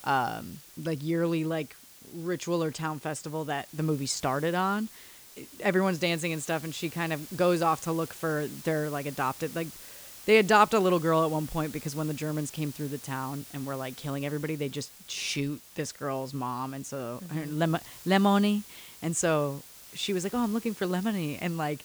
Um, like yearly like ritual or town festival that the movie started on, everyone's dancing and stuff, and she kind of goes off to look for their like adopted like they adopt a little girl at one point because when the Germans came through the town and were like killing everybody, they just shoot this girl's mom, and so mm-hmm. lem- Lemoni, and so she was like, "Oh, I'm looking for Lemony. and like